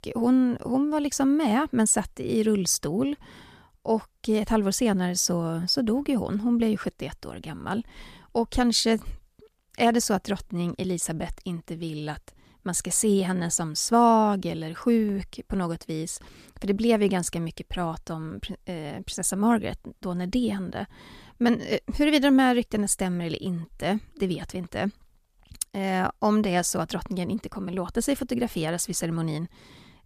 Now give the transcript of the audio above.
hon, hon var liksom med, men satt i rullstol. Och ett halvår senare så, så dog ju hon. Hon blev ju 71 år gammal. Och kanske är det så att drottning Elisabeth- inte vill att man ska se henne som svag eller sjuk på något vis. För det blev ju ganska mycket prat om prinsessa Margaret då när det hände. Men huruvida de här ryktena stämmer eller inte, det vet vi inte. Eh, om det är så att drottningen inte kommer låta sig fotograferas vid ceremonin.